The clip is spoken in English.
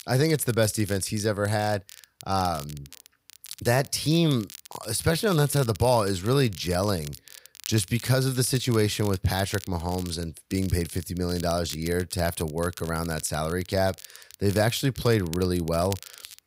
I think it's the best defense he's ever had um, that team especially on that side of the ball is really gelling just because of the situation with Patrick Mahomes and being paid fifty million dollars a year to have to work around that salary cap they've actually played really well.